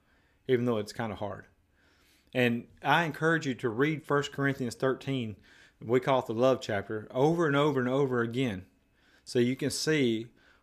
even though it's kind of hard and i encourage you to read first corinthians 13 we call it the love chapter over and over and over again so you can see